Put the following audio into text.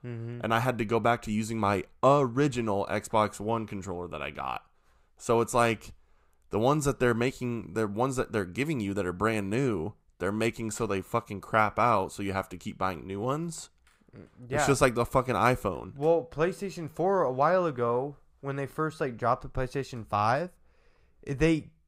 and i had to go back to using my original xbox 1 controller that i got so it's like the ones that they're making, the ones that they're giving you that are brand new, they're making so they fucking crap out, so you have to keep buying new ones. Yeah. It's just like the fucking iPhone. Well, PlayStation Four a while ago, when they first like dropped the PlayStation Five, they,